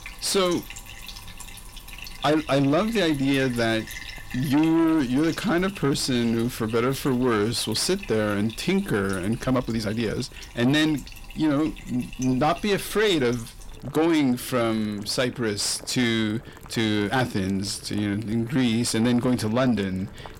so. I, I love the idea that you're, you're the kind of person who for better or for worse will sit there and tinker and come up with these ideas and then you know not be afraid of going from Cyprus to to Athens to you know in Greece and then going to London